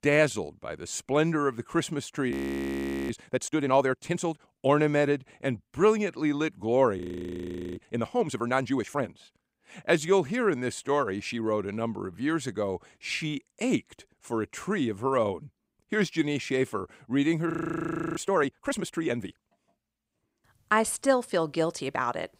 dazzled by the splendor of the Christmas trees that stood in all their tinseled, Ornamented and brilliantly lit glory in the homes of her non Jewish friends. As you'll hear in this story she wrote a number of years ago, she ached for a tree of her own. Here's Janice Schaefer reading her story, Christmas Tree Envy. I still feel guilty about it,